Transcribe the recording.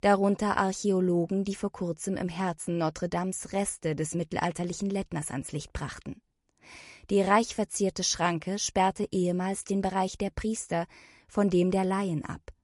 Darunter Archäologen, die vor kurzem im Herzen Notre Dame's Reste des mittelalterlichen Lettners ans Licht brachten. Die reich verzierte Schranke sperrte ehemals den Bereich der Priester von dem der Laien ab.